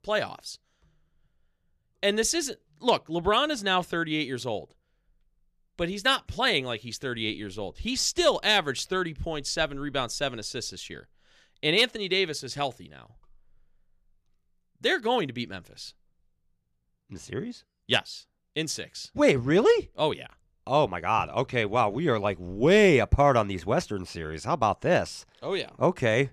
playoffs. And this isn't look. LeBron is now 38 years old, but he's not playing like he's 38 years old. He still averaged 30.7 rebounds, seven assists this year, and Anthony Davis is healthy now. They're going to beat Memphis. In the series? Yes. In six. Wait, really? Oh, yeah. Oh, my God. Okay. Wow. We are like way apart on these Western series. How about this? Oh, yeah. Okay.